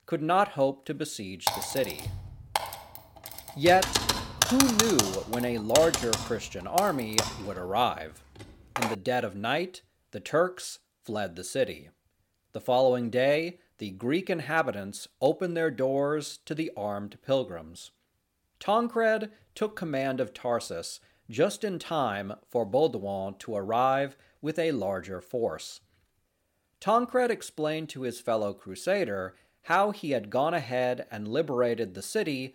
could not hope to besiege the city. Yet, who knew when a larger Christian army would arrive? In the dead of night, the Turks fled the city. The following day, the Greek inhabitants opened their doors to the armed pilgrims. Tancred took command of Tarsus just in time for Baudouin to arrive with a larger force. Tancred explained to his fellow crusader how he had gone ahead and liberated the city